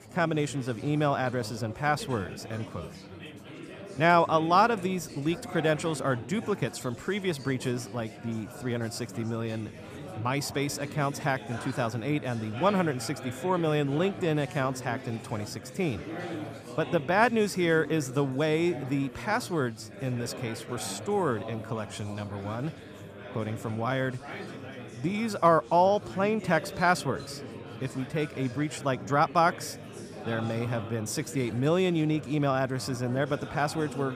combinations of email addresses and passwords, end quote. Now, a lot of these leaked credentials are duplicates from previous breaches, like the 360 million MySpace accounts hacked in 2008 and the 164 million LinkedIn accounts hacked in 2016. But the bad news here is the way the passwords in this case were stored in collection number one. Quoting from Wired, these are all plain text passwords. If we take a breach like Dropbox, there may have been 68 million unique email addresses in there, but the passwords were